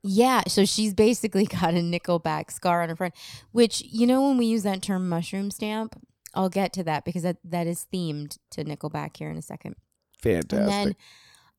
Yeah, so she's basically got a Nickelback scar on her front. Which you know when we use that term "mushroom stamp," I'll get to that because that, that is themed to Nickelback here in a second. Fantastic. And then